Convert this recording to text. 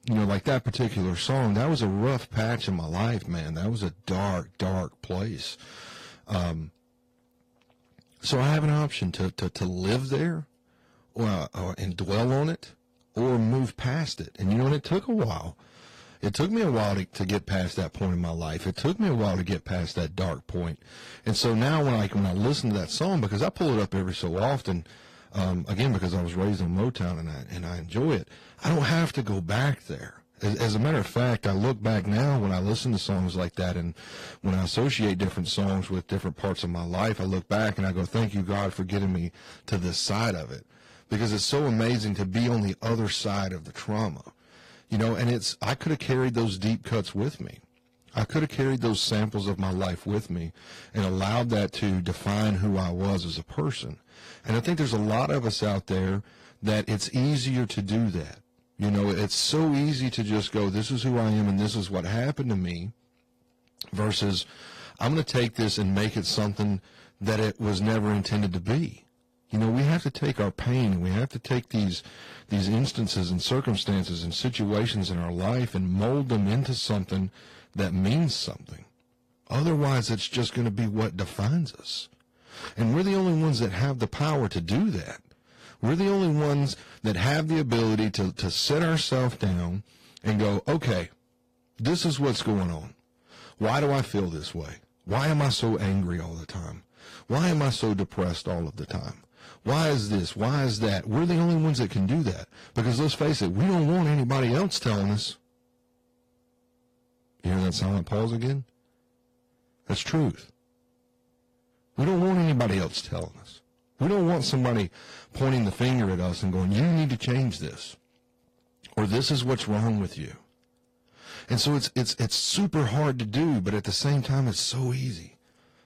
you know, like that particular song that was a rough patch in my life, man. That was a dark, dark place. Um, So I have an option to to to live there or, uh, and dwell on it or move past it. and you know, and it took a while. It took me a while to, to get past that point in my life. It took me a while to get past that dark point, point. and so now when I when I listen to that song because I pull it up every so often, um, again because I was raised on Motown and I and I enjoy it. I don't have to go back there. As, as a matter of fact, I look back now when I listen to songs like that, and when I associate different songs with different parts of my life, I look back and I go, "Thank you, God, for getting me to this side of it," because it's so amazing to be on the other side of the trauma. You know, and it's, I could have carried those deep cuts with me. I could have carried those samples of my life with me and allowed that to define who I was as a person. And I think there's a lot of us out there that it's easier to do that. You know, it's so easy to just go, this is who I am and this is what happened to me versus I'm going to take this and make it something that it was never intended to be. You know, we have to take our pain and we have to take these, these instances and circumstances and situations in our life and mold them into something that means something. Otherwise, it's just going to be what defines us. And we're the only ones that have the power to do that. We're the only ones that have the ability to, to sit ourselves down and go, okay, this is what's going on. Why do I feel this way? Why am I so angry all the time? Why am I so depressed all of the time? Why is this? Why is that? We're the only ones that can do that. Because let's face it, we don't want anybody else telling us. You hear that silent pause again? That's truth. We don't want anybody else telling us. We don't want somebody pointing the finger at us and going, you need to change this. Or this is what's wrong with you. And so it's it's it's super hard to do, but at the same time, it's so easy.